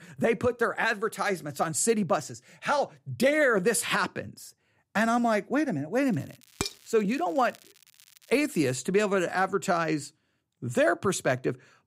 they put their advertisements on city buses? How dare this happens? And I'm like, wait a minute, wait a minute. So you don't want atheists to be able to advertise their perspective,